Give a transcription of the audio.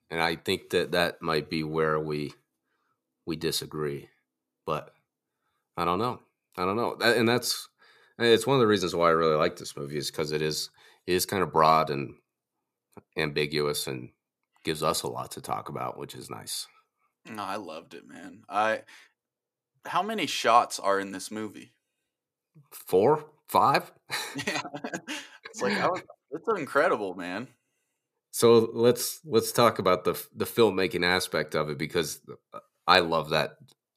And I think that that might be where we we disagree, but I don't know. I don't know. And that's it's one of the reasons why I really like this movie is because it is it is kind of broad and ambiguous and gives us a lot to talk about, which is nice. No, I loved it, man. I how many shots are in this movie? Four, five. Yeah, it's like it's incredible, man. So let's let's talk about the the filmmaking aspect of it because I love that